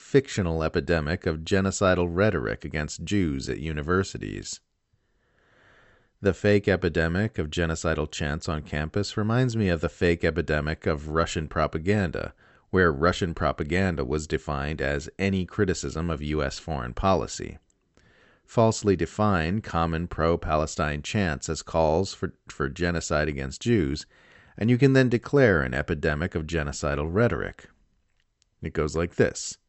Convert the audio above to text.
fictional epidemic of genocidal rhetoric against Jews at universities. The fake epidemic of genocidal chants on campus reminds me of the fake epidemic of Russian propaganda, where Russian propaganda was defined as any criticism of U.S. foreign policy. Falsely defined common pro Palestine chants as calls for, for genocide against Jews. And you can then declare an epidemic of genocidal rhetoric. It goes like this